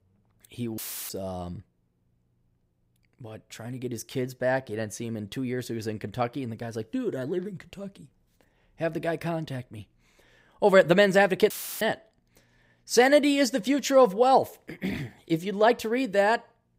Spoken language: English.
He was, um what, trying to get his kids back. He didn't see him in two years. So he was in Kentucky. And the guy's like, dude, I live in Kentucky. Have the guy contact me. Over at theMensAdvocate.net. Sanity is the future of wealth. if you'd like to read that,